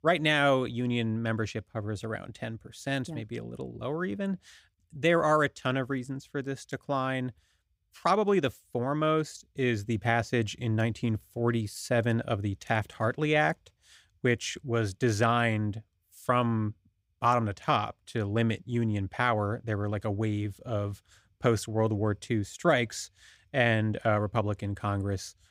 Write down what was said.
Right now union membership hovers around 10%, yeah. maybe a little lower even. There are a ton of reasons for this decline. Probably the foremost is the passage in 1947 of the Taft-Hartley Act, which was designed from bottom to top to limit union power. There were like a wave of post World War II strikes and a Republican Congress